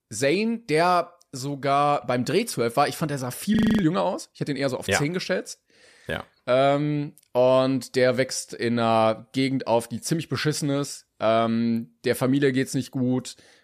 Zane, der sogar beim Dreh12 war. Ich fand, der sah viel jünger aus. Ich hätte ihn eher so auf zehn ja. geschätzt. Um, und der wächst in einer Gegend auf, die ziemlich beschissen ist. Um, der Familie geht's nicht gut.